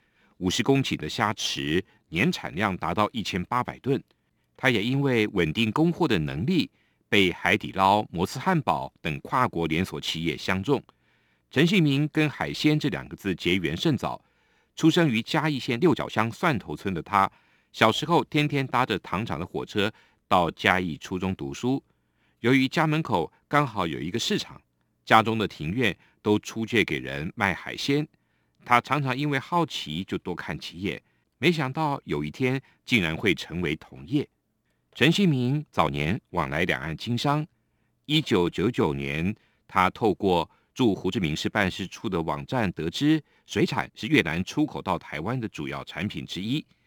。五十公顷的虾池年产量达到一千八百吨。他也因为稳定供货的能力，被海底捞、摩斯汉堡等跨国连锁企业相中。陈信明跟海鲜这两个字结缘甚早，出生于嘉义县六角乡蒜头村的他，小时候天天搭着糖厂的火车。到嘉义初中读书，由于家门口刚好有一个市场，家中的庭院都出借给人卖海鲜，他常常因为好奇就多看几眼，没想到有一天竟然会成为同业。陈新明早年往来两岸经商，一九九九年，他透过驻胡志明市办事处的网站得知，水产是越南出口到台湾的主要产品之一